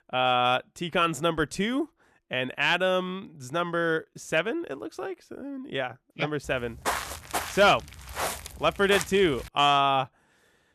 Uh, Ticon's number 2 and Adam's number 7 it looks like. So, yeah, yeah, number 7. So, Left for Dead 2. Uh